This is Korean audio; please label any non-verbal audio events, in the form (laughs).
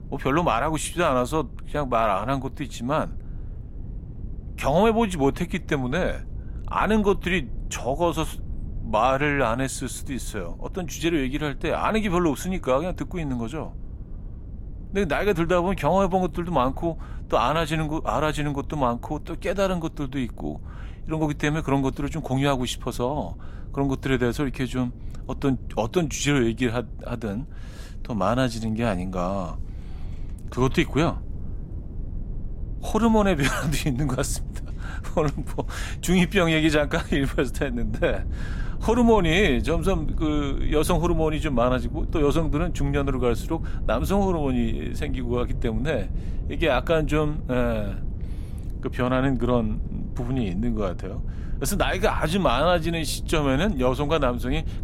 뭐 별로 말하고 싶지도 않아서 그냥 말안한 것도 있지만, 경험해 보지 못했기 때문에 아는 것들이 적어서 말을 안 했을 수도 있어요. 어떤 주제로 얘기를 할때 아는 게 별로 없으니까 그냥 듣고 있는 거죠. 근데 나이가 들다 보면 경험해 본 것들도 많고 또 알아지는 것, 알아지는 것도 많고 또 깨달은 것들도 있고 이런 거기 때문에 그런 것들을 좀 공유하고 싶어서 그런 것들에 대해서 이렇게 좀 어떤 어떤 주제로 얘기를 하든 더 많아지는 게 아닌가 그것도 있고요 호르몬의 변화도 있는 것 같습니다 오는뭐 중이병 얘기 잠깐 (laughs) 일부러 했는데. 호르몬이 점점 그 여성 호르몬이 좀 많아지고 또 여성들은 중년으로 갈수록 남성 호르몬이 생기고 하기 때문에 이게 약간 좀, 에그 변하는 그런 부분이 있는 것 같아요. 그래서 나이가 아주 많아지는 시점에는 여성과 남성이